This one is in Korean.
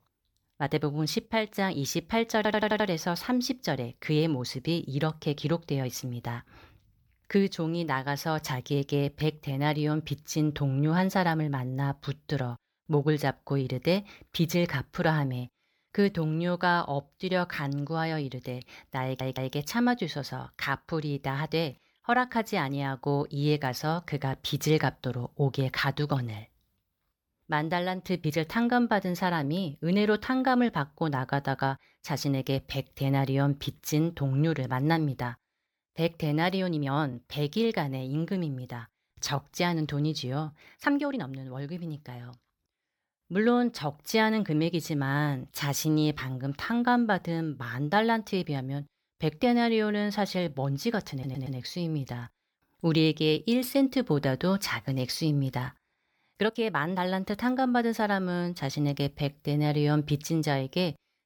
마태복음 18장 28절에서 30절에 그의 모습이 이렇게 기록되어 있습니다. 그 종이 나가서 자기에게 백 데나리온 빚진 동료 한 사람을 만나 붙들어 목을 잡고 이르되 빚을 갚으라 하매. 그 동료가 엎드려 간구하여 이르되 나에게 참아 주소서 갚으리이다 하되 허락하지 아니하고 이에 가서 그가 빚을 갚도록 오게 가두거늘. 만달란트 빚을 탕감받은 사람이 은혜로 탕감을 받고 나가다가 자신에게 백 데나리온 빚진 동료를 만납니다. 100 대나리온이면 100일간의 임금입니다. 적지 않은 돈이지요. 3개월이 넘는 월급이니까요. 물론 적지 않은 금액이지만 자신이 방금 탕감받은 만 달란트에 비하면 100 대나리온은 사실 먼지 같은 액수입니다. 우리에게 1센트보다도 작은 액수입니다. 그렇게 만 달란트 탕감받은 사람은 자신에게 100 대나리온 빚진 자에게